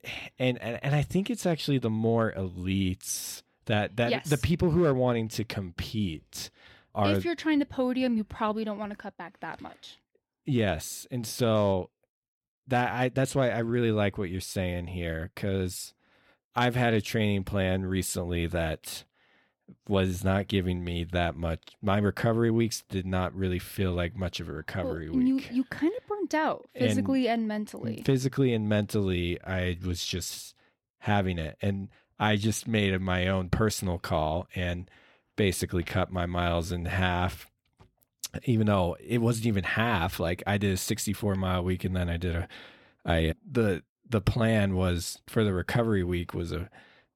And, and and I think it's actually the more elites that, that yes. the people who are wanting to compete are if you're trying to podium you probably don't want to cut back that much. Yes. And so that I that's why I really like what you're saying here. Cause I've had a training plan recently that was not giving me that much. My recovery weeks did not really feel like much of a recovery well, and week. You you kind of burnt out physically and, and mentally. Physically and mentally, I was just having it, and I just made my own personal call and basically cut my miles in half. Even though it wasn't even half, like I did a sixty-four mile week, and then I did a I the. The plan was for the recovery week was a